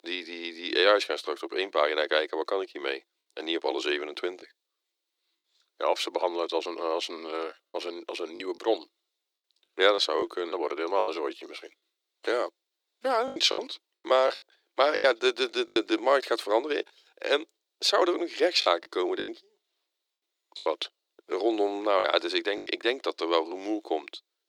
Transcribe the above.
die, die, die AI's gaan straks op één pagina kijken wat kan ik hiermee? En niet op alle 27. Ja, of ze behandelen het als een, als, een, uh, als, een, als, een, als een nieuwe bron. Ja, dat zou ook kunnen. Dan worden er helemaal een zootje misschien. Ja. ja, interessant. Maar, maar ja, de, de, de, de, de markt gaat veranderen. En zouden ook nog rechtszaken komen, denk ik. ...wat rondom, nou ja, dus ik denk, ik denk dat er wel rumoer komt.